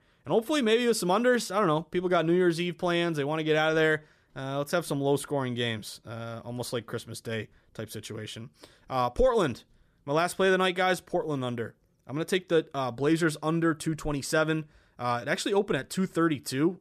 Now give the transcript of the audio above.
and hopefully maybe with some unders i don't know people got new year's eve plans they wanna get out of there uh, let's have some low-scoring games, uh, almost like Christmas Day type situation. Uh, Portland, my last play of the night, guys. Portland under. I'm going to take the uh, Blazers under 227. Uh, it actually opened at 232,